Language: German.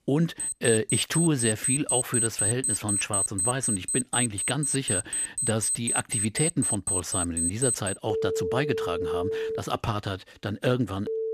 Und äh, ich tue sehr viel auch für das Verhältnis von Schwarz und Weiß. Und ich bin eigentlich ganz sicher, dass die Aktivitäten von Paul Simon in dieser Zeit auch dazu beigetragen haben, dass Apartheid dann irgendwann